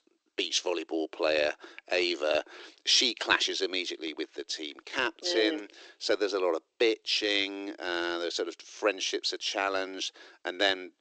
Beach volleyball player Ava, she clashes immediately with the team captain. Yeah. So there's a lot of bitching. Uh, there's sort of friendships are challenged, and then